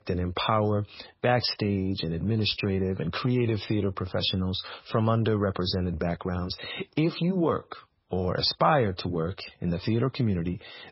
and empower backstage and administrative and creative theater professionals from underrepresented backgrounds. If you work or aspire to work in the theater community,